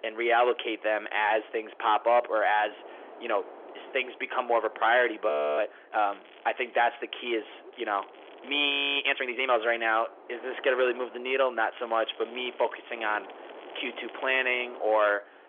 and reallocate them as things pop up or as you know things become more of a priority but um, i think that's the key is you know me answering these emails right now is this gonna really move the needle not so much but me focusing on q2 planning or